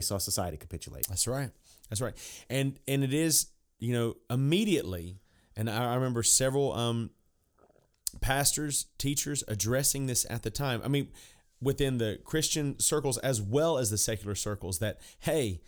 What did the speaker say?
saw society capitulate. That's right. That's right. And and it is, you know, immediately and I remember several um Pastors, teachers addressing this at the time, I mean, within the Christian circles as well as the secular circles, that hey,